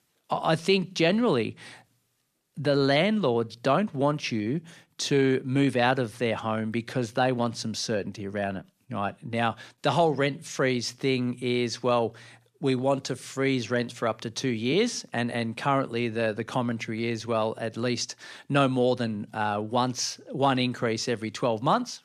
I think generally, the landlords don't want you to move out of their home because they want some certainty around it. Right. now the whole rent freeze thing is well we want to freeze rent for up to two years and, and currently the, the commentary is well at least no more than uh, once one increase every 12 months